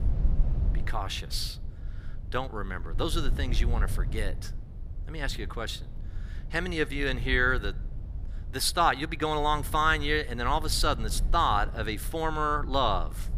Be cautious. Don't remember. Those are the things you want to forget. Let me ask you a question. How many of you in here that, this thought, you'll be going along fine, and then all of a sudden, this thought of a former love.